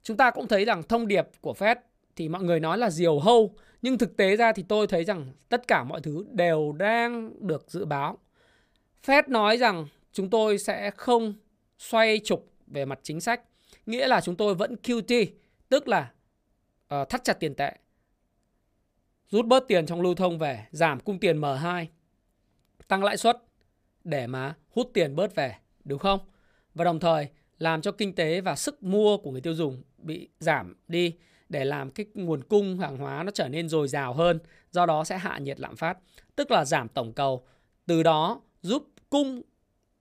chúng ta cũng thấy rằng thông điệp của Fed thì mọi người nói là diều hâu. Nhưng thực tế ra thì tôi thấy rằng tất cả mọi thứ đều đang được dự báo. Fed nói rằng chúng tôi sẽ không xoay trục về mặt chính sách. Nghĩa là chúng tôi vẫn QT, tức là thắt chặt tiền tệ. Rút bớt tiền trong lưu thông về, giảm cung tiền M2, tăng lãi suất để mà hút tiền bớt về, đúng không? Và đồng thời làm cho kinh tế và sức mua của người tiêu dùng bị giảm đi để làm cái nguồn cung hàng hóa nó trở nên dồi dào hơn, do đó sẽ hạ nhiệt lạm phát, tức là giảm tổng cầu. Từ đó giúp cung